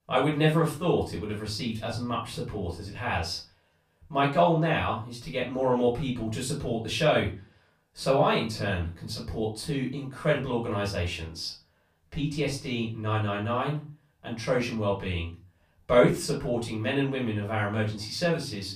I would never have thought it would have received as much support as it has. My goal now is to get more and more people to support the show, so I, in turn, can support two incredible organisations. PTSD 999 and Trojan Wellbeing, both supporting men and women of our emergency services